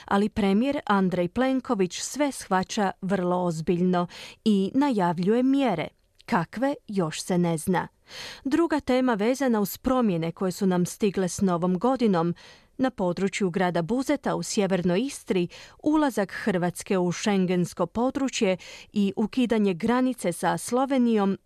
ali premijer Andrej Plenković sve shvaća vrlo ozbiljno i najavljuje mjere kakve još se ne zna Druga tema vezana uz promjene koje su nam stigle s Novom godinom na području grada Buzeta u Sjevernoj Istri ulazak Hrvatske u šengensko područje i ukidanje granice sa Slovenijom